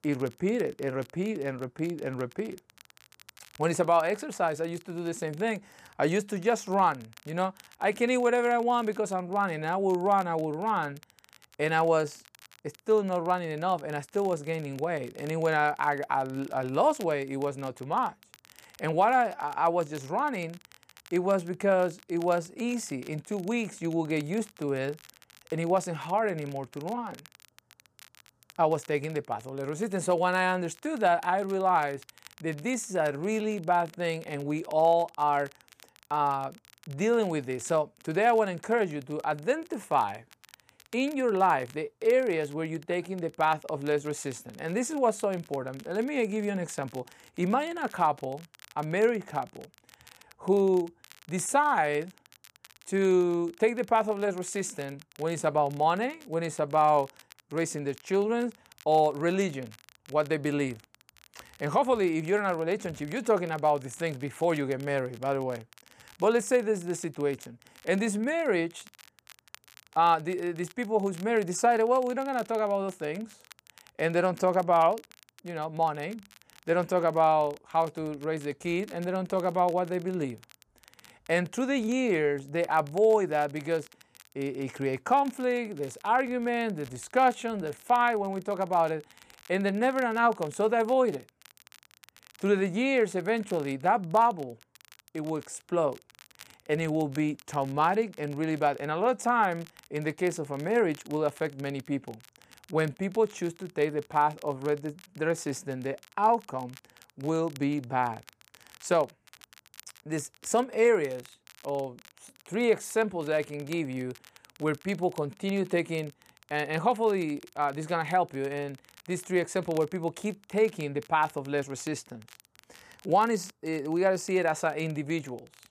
it repeated, it repeat and repeat and repeat. When it's about exercise, I used to do the same thing. I used to just run. You know, I can eat whatever I want because I'm running. I will run, I will run, and I was it's still not running enough and i still was gaining weight and when i, I, I lost weight it was not too much and what I, I was just running it was because it was easy in two weeks you will get used to it and it wasn't hard anymore to run i was taking the path of the resistance so when i understood that i realized that this is a really bad thing and we all are uh, dealing with this so today i want to encourage you to identify in your life, the areas where you're taking the path of less resistance. And this is what's so important. Let me give you an example. Imagine a couple, a married couple, who decide to take the path of less resistance when it's about money, when it's about raising their children, or religion, what they believe. And hopefully, if you're in a relationship, you're talking about these things before you get married, by the way. But let's say this is the situation. And this marriage, uh, the, these people who's married decided, well, we're not going to talk about those things. And they don't talk about, you know, money. They don't talk about how to raise the kid. And they don't talk about what they believe. And through the years, they avoid that because it, it creates conflict. There's argument, the discussion, the fight when we talk about it. And there's never an outcome. So they avoid it. Through the years, eventually, that bubble, it will explode. And it will be traumatic and really bad. And a lot of time, in the case of a marriage, will affect many people. When people choose to take the path of the resistance, the outcome will be bad. So, there's some areas or three examples that I can give you, where people continue taking, and hopefully this is gonna help you. And these three examples where people keep taking the path of less resistance. One is we gotta see it as individuals.